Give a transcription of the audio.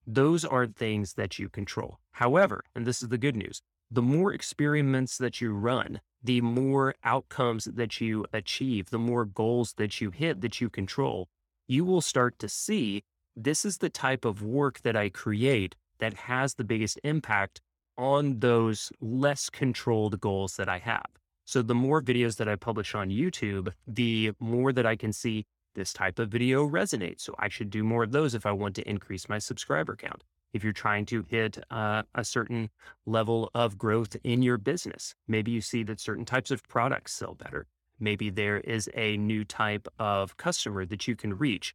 those are things that you control. However, and this is the good news the more experiments that you run, the more outcomes that you achieve, the more goals that you hit that you control you will start to see this is the type of work that i create that has the biggest impact on those less controlled goals that i have so the more videos that i publish on youtube the more that i can see this type of video resonate so i should do more of those if i want to increase my subscriber count if you're trying to hit uh, a certain level of growth in your business maybe you see that certain types of products sell better Maybe there is a new type of customer that you can reach,